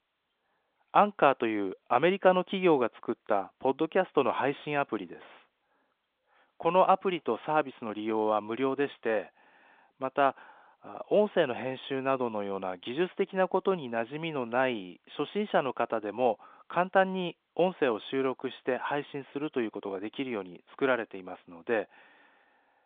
アンカーというアアメリリカのの企業が作ったポッドキャストの配信アプリですこのアプリとサービスの利用は無料でしてまた音声の編集などのような技術的なことに馴染みのない初心者の方でも簡単に音声を収録して配信するということができるように作られていますので